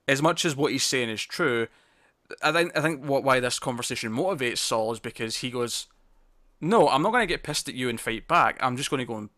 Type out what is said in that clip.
as much as what he's saying is true, I think, I think what, why this conversation motivates Saul is because he goes, No, I'm not going to get pissed at you and fight back. I'm just going to go and